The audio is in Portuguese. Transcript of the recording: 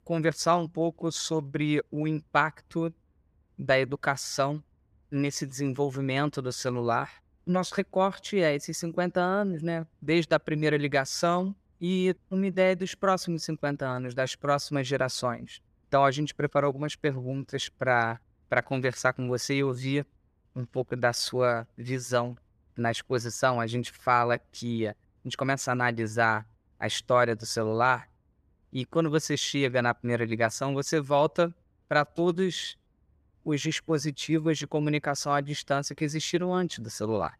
conversar um pouco sobre o impacto da educação nesse desenvolvimento do celular. nosso recorte é esses 50 anos né desde a primeira ligação e uma ideia dos próximos 50 anos das próximas gerações. Então, a gente preparou algumas perguntas para conversar com você e ouvir um pouco da sua visão na exposição. A gente fala que a gente começa a analisar a história do celular e, quando você chega na primeira ligação, você volta para todos os dispositivos de comunicação à distância que existiram antes do celular.